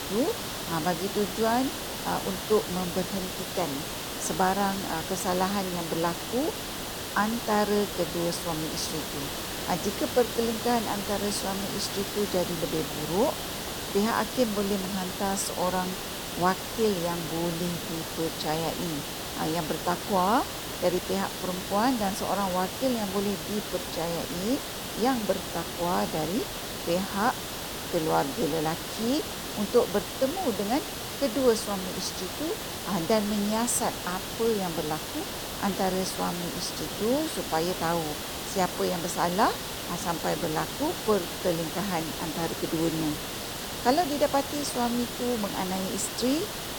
bagi tujuan untuk memberhentikan sebarang kesalahan yang berlaku antara kedua suami isteri itu. Jika pertelingkahan antara suami isteri itu jadi lebih buruk, pihak hakim boleh menghantar seorang wakil yang boleh dipercayai, yang bertakwa dari pihak perempuan dan seorang wakil yang boleh dipercayai yang bertakwa dari pihak keluarga lelaki untuk bertemu dengan kedua suami isteri itu dan menyiasat apa yang berlaku antara suami isteri itu supaya tahu siapa yang bersalah sampai berlaku pertelingkahan antara keduanya. Kalau didapati suami itu menganai isteri,